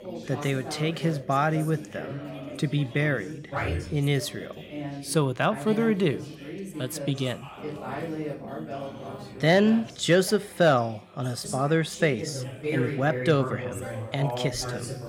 that they would take his body with them To be buried in Israel. So without further ado, let's begin. Then Joseph fell on his father's face and wept over him and kissed him.